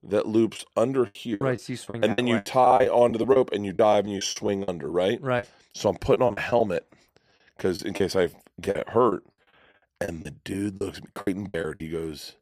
that loops under here, right? So you swing, and that then way. you tie onto the rope, and you dive, and you swing under, right? Right. So I'm putting on a helmet because in case I get it hurt, and the dude looks Creighton Baird, he goes.